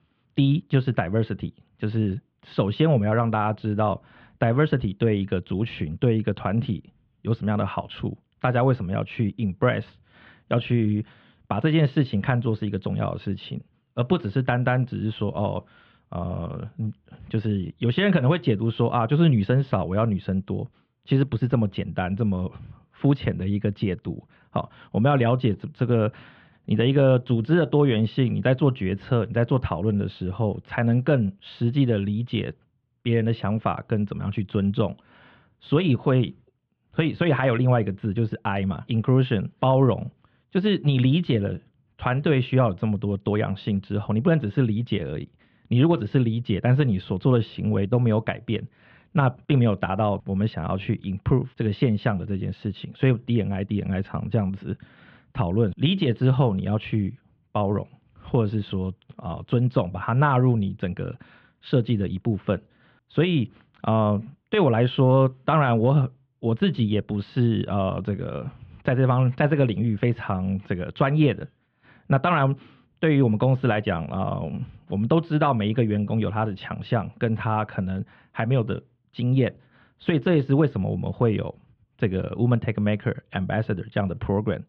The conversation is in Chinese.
第一就是 diversity，就是首先我们要让大家知道 diversity 对一个族群、对一个团体有什么样的好处，大家为什么要去 embrace，要去把这件事情看作是一个重要的事情。而不只是单单只是说哦，呃，就是有些人可能会解读说啊，就是女生少，我要女生多。其实不是这么简单、这么肤浅的一个解读。好，我们要了解这个你的一个组织的多元性，你在做决策、你在做讨论的时候，才能更实际的理解别人的想法，跟怎么样去尊重。所以会，所以所以还有另外一个字就是 “i” 嘛，inclusion 包容，就是你理解了。团队需要有这么多多样性之后，你不能只是理解而已。你如果只是理解，但是你所做的行为都没有改变，那并没有达到我们想要去 improve 这个现象的这件事情。所以 D N I D N I 常这样子讨论，理解之后你要去包容，或者是说啊、呃、尊重，把它纳入你整个设计的一部分。所以啊、呃，对我来说，当然我很我自己也不是呃这个在这方在这个领域非常这个专业的。那当然，对于我们公司来讲，呃，我们都知道每一个员工有他的强项，跟他可能还没有的经验，所以这也是为什么我们会有这个 Woman Tech Maker Ambassador 这样的 program，